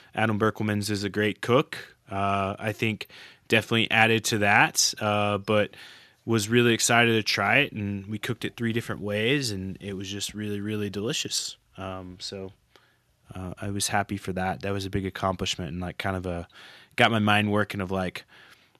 adam Berkelman's is a great cook uh i think definitely added to that uh but was really excited to try it, and we cooked it three different ways, and it was just really, really delicious. Um, so uh, I was happy for that. That was a big accomplishment, and like kind of a got my mind working of like,